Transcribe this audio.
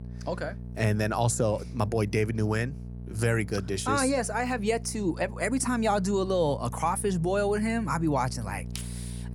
Okay. And then also my boy David Newwin, very good dishes. Oh, uh, yes, I have yet to every, every time y'all do a little a crawfish boil with him, I'll be watching like